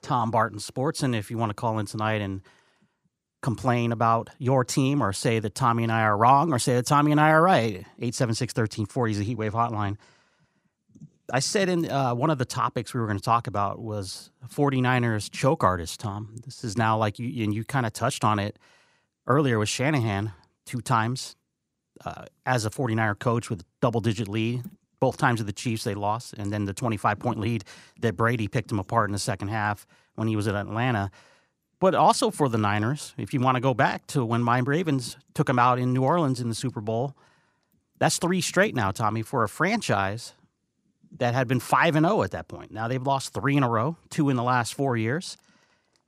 Tom Barton Sports, and if you want to call in tonight and. Complain about your team or say that Tommy and I are wrong or say that Tommy and I are right. 876-1340 is a heat wave hotline. I said in uh, one of the topics we were going to talk about was 49ers choke artist, Tom. This is now like you and you kind of touched on it earlier with Shanahan two times uh, as a 49er coach with double-digit lead, both times of the Chiefs they lost, and then the 25-point lead that Brady picked him apart in the second half when he was at Atlanta. But also for the Niners, if you want to go back to when my Ravens took them out in New Orleans in the Super Bowl, that's three straight now, Tommy, for a franchise that had been five and zero at that point. Now they've lost three in a row, two in the last four years,